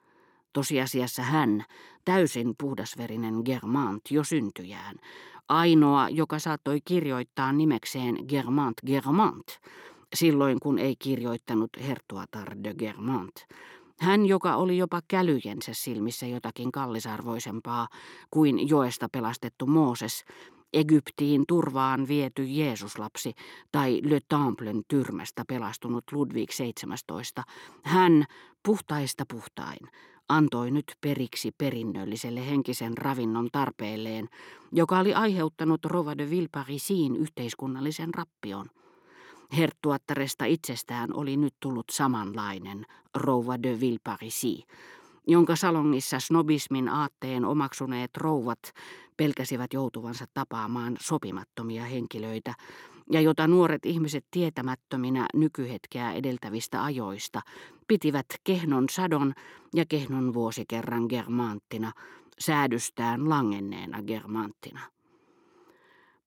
Tosiasiassa hän, täysin puhdasverinen Germant jo syntyjään, ainoa, joka saattoi kirjoittaa nimekseen Germant Germant, silloin kun ei kirjoittanut Hertuatar de Germont. Hän, joka oli jopa kälyjensä silmissä jotakin kallisarvoisempaa kuin joesta pelastettu Mooses, Egyptiin turvaan viety Jeesuslapsi tai Le Templen tyrmästä pelastunut Ludwig XVII, hän puhtaista puhtain antoi nyt periksi perinnölliselle henkisen ravinnon tarpeelleen, joka oli aiheuttanut Rova de Vilparisiin yhteiskunnallisen rappion herttuattaresta itsestään oli nyt tullut samanlainen, rouva de Villeparisi, jonka salongissa snobismin aatteen omaksuneet rouvat pelkäsivät joutuvansa tapaamaan sopimattomia henkilöitä, ja jota nuoret ihmiset tietämättöminä nykyhetkeä edeltävistä ajoista pitivät kehnon sadon ja kehnon vuosikerran germanttina, säädystään langenneena germanttina